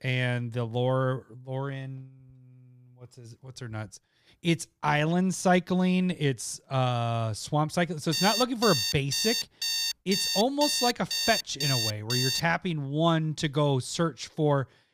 and the Lore Lauren. what's his, what's her nuts? It's island cycling. It's uh, swamp cycling. So it's not looking for a basic. It's almost like a fetch in a way, where you're tapping one to go search for.